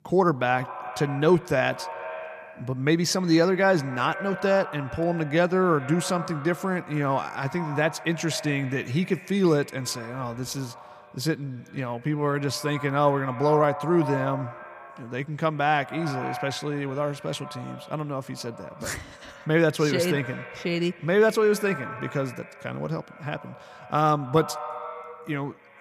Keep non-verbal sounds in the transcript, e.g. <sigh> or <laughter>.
quarterback to note that, but maybe some of the other guys not note that and pull them together or do something different. You know, I think that that's interesting that he could feel it and say, oh, this is sitting you know people are just thinking oh we're gonna blow right through them you know, they can come back easily especially with our special teams i don't know if he said that but maybe that's what <laughs> he was thinking shady maybe that's what he was thinking because that's kind of what helped happened um, but you know